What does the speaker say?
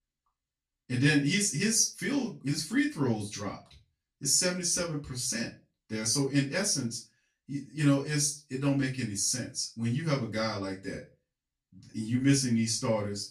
And then his his field, his free throws dropped. It's 77 percent there. So in essence, you, you know, it's it don't make any sense. When you have a guy like that, you're missing these starters